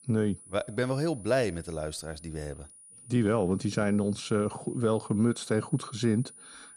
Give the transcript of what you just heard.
Nee. Maar ik ben wel heel blij met de luisteraars die we hebben. Die wel, want die zijn ons uh, wel gemutst en goedgezind.